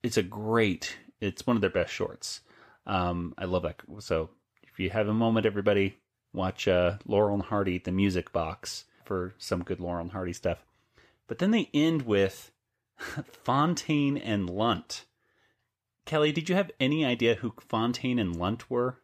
it's a great. It's one of their best shorts. Um, I love that. So if you have a moment, everybody, watch uh, Laurel and Hardy the Music Box for some good Laurel and Hardy stuff. But then they end with Fontaine and Lunt. Kelly, did you have any idea who Fontaine and Lunt were